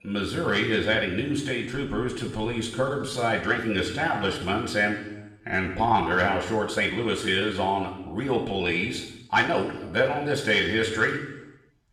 missouri is adding new state troopers to police curbside drinking establishments and, and ponder how short st. louis is on real police, i note that on this day in history